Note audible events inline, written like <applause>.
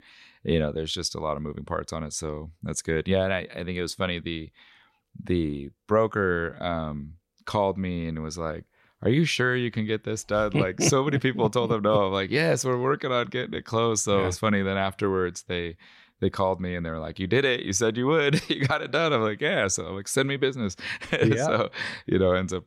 you know, there's just a lot of moving parts on it. so that's good. yeah, and I, I think it was funny the the broker um, called me and was like, are you sure you can get this done? Like so many people told them no. I'm like, yes, we're working on getting it close. So yeah. it's funny. Then afterwards they they called me and they were like, You did it. You said you would. You got it done. I'm like, yeah. So I'm like, send me business. Yeah. <laughs> so, you know, ends up